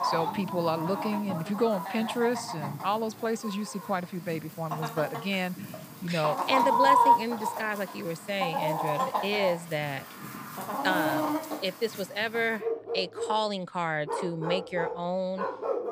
so people are looking and if you go on pinterest and all those places you see quite a few baby formulas but again you know and the blessing in disguise like you were saying andrea is that um, if this was ever a calling card to make your own